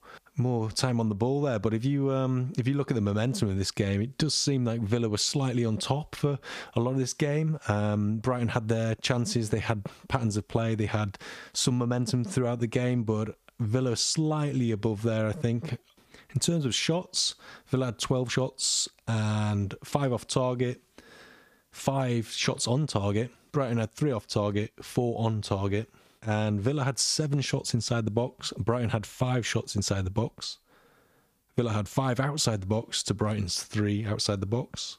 more time on the ball there but if you um if you look at the momentum of this game it does seem like villa were slightly on top for a lot of this game um, brighton had their chances they had patterns of play they had some momentum throughout the game but villa slightly above there i think in terms of shots villa had 12 shots and five off target five shots on target brighton had three off target four on target and Villa had seven shots inside the box. Brighton had five shots inside the box. Villa had five outside the box to Brighton's three outside the box.